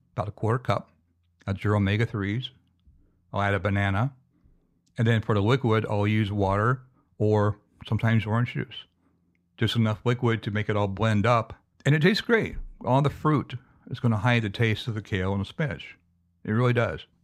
about a quarter cup. That's your omega 3s. I'll add a banana. And then for the liquid, I'll use water or sometimes orange juice, just enough liquid to make it all blend up, and it tastes great. All the fruit is going to hide the taste of the kale and the spinach; it really does.